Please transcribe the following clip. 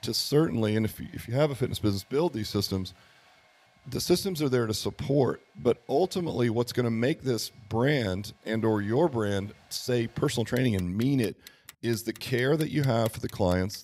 to certainly, and if you, if you have a fitness business, build these systems the systems are there to support but ultimately what's going to make this brand and or your brand say personal training and mean it is the care that you have for the clients